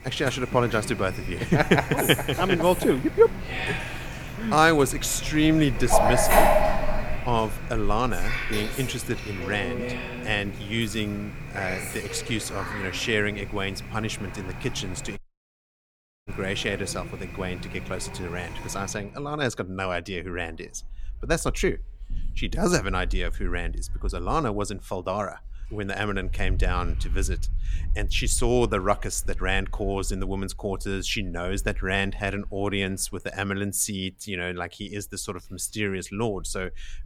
actually, I should apologize to both of you. oh, I'm involved too. Yip, yip. I was extremely dismissive of Alana being interested in Rand and using uh, the excuse of, you know, sharing Egwene's punishment in the kitchens to ingratiate herself with Egwene to get closer to the Rand. Because I'm saying Alana has got no idea who Rand is. But that's not true. She does have an idea of who Rand is because Alana was in Faldara when the Amalyn came down to visit. And she saw the ruckus that Rand caused in the women's quarters. She knows that Rand had an audience with the Amalyn seat, you know, like he is the sort of mysterious lord. So